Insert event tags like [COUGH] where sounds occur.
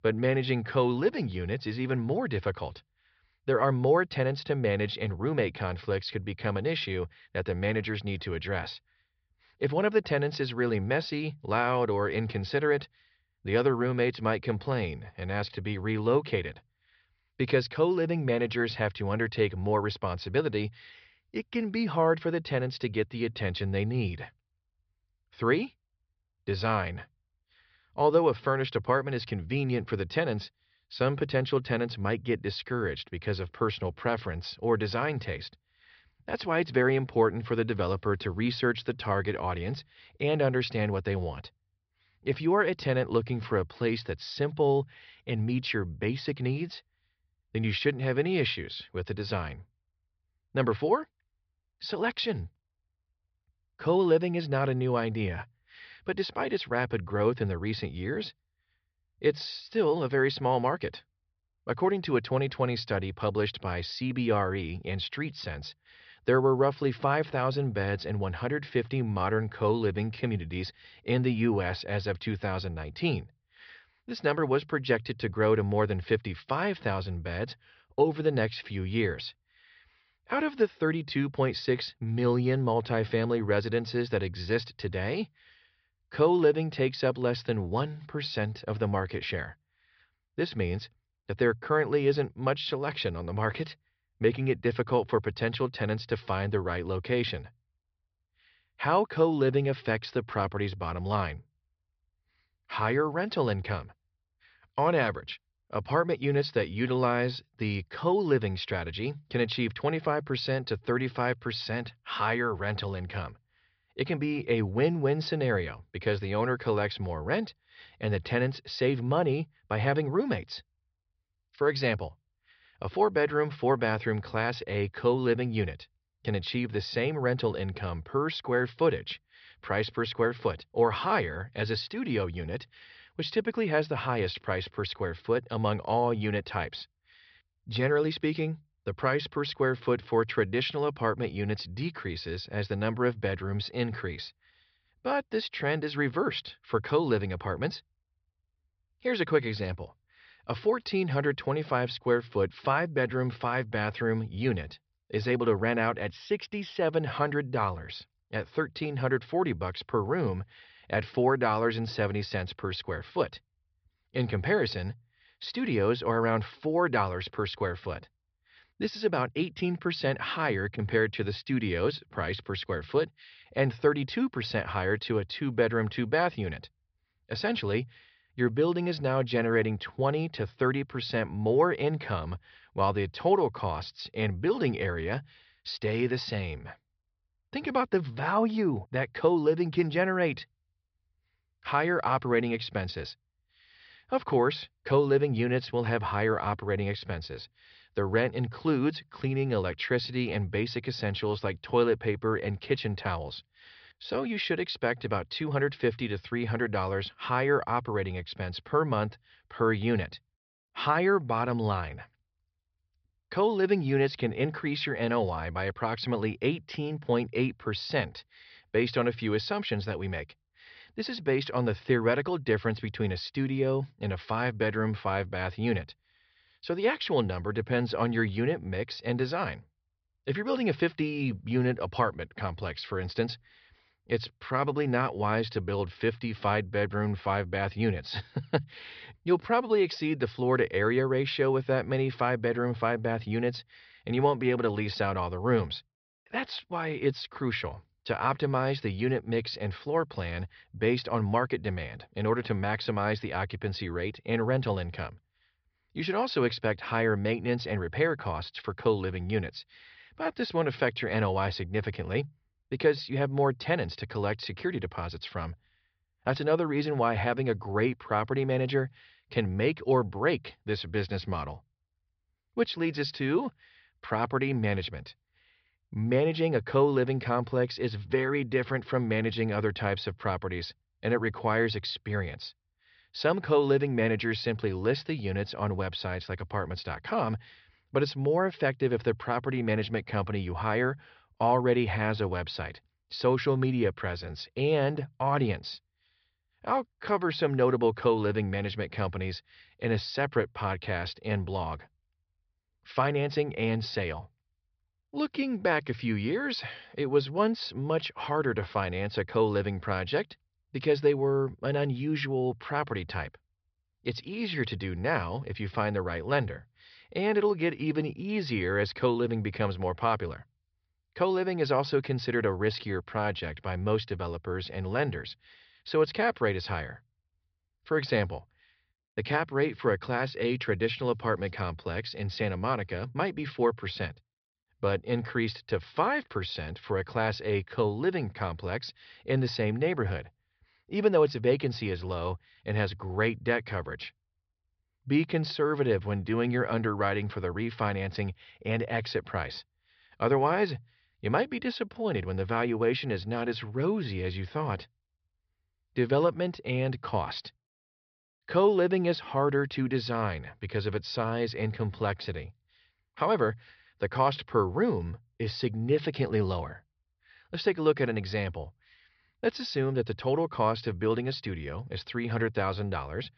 but managing co living units is even more difficult. There are more tenants to manage, and roommate conflicts could become an issue that the managers need to address. If one of the tenants is really messy, loud, or inconsiderate, the other roommates might complain and ask to be relocated. Because co living managers have to undertake more responsibility, it can be hard for the tenants to get the attention they need 3 design although a furnished apartment is convenient for the tenants some potential tenants might get discouraged because of personal preference or design taste that's why it's very important for the developer to research the target audience and understand what they want if you're a tenant looking for a place that's simple and meets your basic needs then you shouldn't have any issues with the design number 4 Selection Co living is not a new idea, but despite its rapid growth in the recent years, it's still a very small market. According to a 2020 study published by CBRE and Street Sense, there were roughly 5,000 beds in 150 modern co living communities in the U.S. as of 2019. This number was projected to grow to more than 55,000 beds over the next few years. Out of the 32.6 million multifamily residences that exist today, co living takes up less than 1% of the market share. This means that there currently isn't much selection on the market, making it difficult for potential tenants to find the right location. How co living affects the property's bottom line Higher rental income. On average, Apartment units that utilize the co-living strategy can achieve 25% to 35% higher rental income. It can be a win-win scenario because the owner collects more rent and the tenants save money by having roommates. For example, a four-bedroom, four-bathroom, class A co-living unit. Can achieve the same rental income per square footage, price per square foot, or higher as a studio unit, which typically has the highest price per square foot among all unit types. Generally speaking, the price per square foot for traditional apartment units decreases as the number of bedrooms increase. But this trend is reversed for co living apartments. Here's a quick example a 1,425 square foot, five bedroom, five bathroom unit is able to rent out at $6,700 at $1,340 per room at $4.70 per square foot. In comparison, studios are around $4 per square foot. This is about 18% higher compared to the studios' price per square foot and 32% higher to a two-bedroom, two-bath unit. Essentially, your building is now generating 20 to 30 percent more income while the total costs and building area stay the same. Think about the value that co living can generate. Higher operating expenses. Of course, co living units will have higher operating expenses. The rent includes cleaning, electricity, and basic essentials like toilet paper and kitchen towels. So, you should expect about $250 to $300 higher operating expense per month per unit. Higher bottom line. Co living units can increase your NOI by approximately 18.8% based on a few assumptions that we make. This is based on the theoretical difference between a studio and a five bedroom, five bath unit. So, the actual number depends on your unit mix and design. If you're building a 50 unit apartment complex, for instance, it's probably not wise to build 55 bedroom 5 bath units. [LAUGHS] You'll probably exceed the floor to area ratio with that many 5 bedroom 5 bath units and you won't be able to lease out all the rooms. That's why it's crucial to optimize the unit mix and floor plan based on market demand in order to maximize the occupancy rate and rental income. You should also expect higher maintenance and repair costs for co-living units. But this won't affect your NOI significantly. Because you have more tenants to collect security deposits from. That's another reason why having a great property manager can make or break this business model. Which leads us to property management. Managing a co living complex is very different from managing other types of properties, and it requires experience. Some co living managers simply list the units on websites like Apartments.com, but it's more effective if the property management company you hire. Already has a website, social media presence, and audience. I'll cover some notable co living management companies in a separate podcast and blog. Financing and Sale Looking back a few years, it was once much harder to finance a co living project because they were an unusual property type. It's easier to do now if you find the right lender, and it'll get even easier as co living becomes more popular. Co living is also considered a riskier project by most developers and lenders, so its cap rate is higher. For example, the cap rate for a Class A traditional apartment complex in Santa Monica might be 4%, but increased to 5% for a Class A co living complex in the same neighborhood, even though its vacancy is low and has great debt coverage. Be conservative when doing your underwriting for the refinancing and exit price. Otherwise, you might be disappointed when the valuation is not as rosy as you thought. Development and Cost Co-living is harder to design because of its size and complexity. However, the cost per room is significantly lower. Let's take a look at an example. Let's assume that the total cost of building a studio is